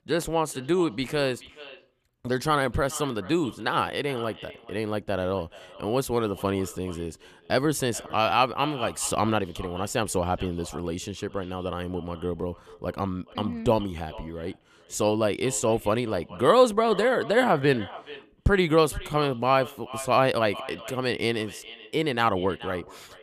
just wants to do it because they're trying to impress some of the dudes. Nah, it ain't like that. It ain't like that at all. And what's one of the funniest things is, ever since I, I'm like, so, I'm not even kidding when I say I'm so happy in this relationship right now that I am with my girl, bro. Like I'm, I'm mm-hmm. dummy happy, right? So like, it's so funny. Like girls, bro. There, there have been pretty girls coming by, so I, like coming in and. In and out of work, right?